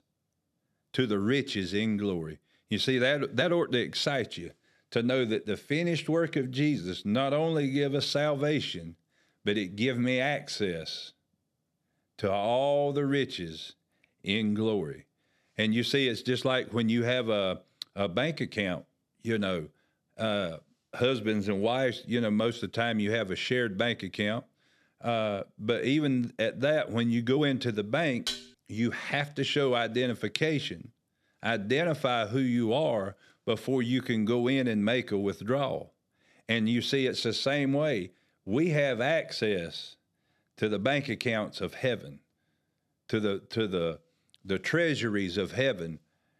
to the riches in glory. You see that that ought to excite you to know that the finished work of Jesus not only give us salvation but it give me access to all the riches in glory. And you see it's just like when you have a a bank account, you know, uh husbands and wives you know most of the time you have a shared bank account uh, but even at that when you go into the bank you have to show identification identify who you are before you can go in and make a withdrawal and you see it's the same way we have access to the bank accounts of heaven to the to the the treasuries of heaven